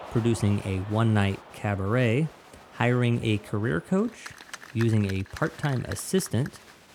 producing a one night cabaret, hiring a career coach, using a part time assistant,